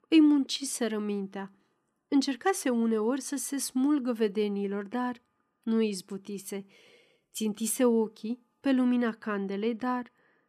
îi muncise rămintea. Încercase uneori să se smulgă vedenilor, dar nu izbutise. zbutise. Țintise ochii pe lumina candelei, dar